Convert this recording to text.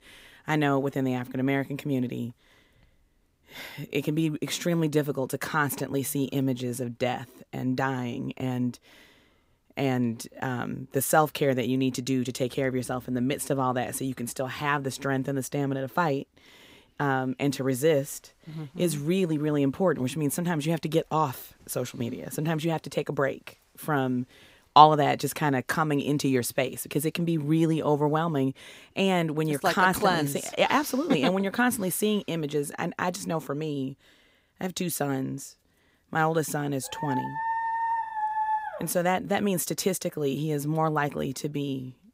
I know within the African American community, it can be extremely difficult to constantly see images of death and dying, and and um, the self care that you need to do to take care of yourself in the midst of all that, so you can still have the strength and the stamina to fight um, and to resist, mm-hmm. is really really important. Which means sometimes you have to get off social media. Sometimes you have to take a break from all of that just kind of coming into your space because it can be really overwhelming and when just you're like constantly seeing, absolutely and when you're constantly seeing images and I just know for me I have two sons. My oldest son is 20. And so that that means statistically he is more likely to be